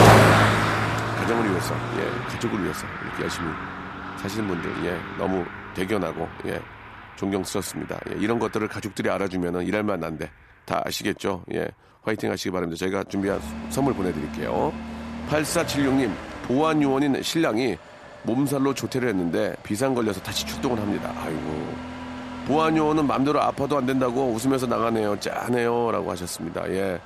가정을 위해서, 예, 가족을 위해서 이렇게 열심히 사시는 분들, 예, 너무 대견하고, 예, 존경스럽습니다. 예, 이런 것들을 가족들이 알아주면은 일할 만한데, 다 아시겠죠 예 화이팅 하시기 바랍니다 저희가 준비한 선물 보내드릴게요 8476님 보안요원인 신랑이 몸살로 조퇴를 했는데 비상 걸려서 다시 출동을 합니다 아이고 보안요원은 마음대로 아파도 안 된다고 웃으면서 나가네요 짠해요라고 하셨습니다 예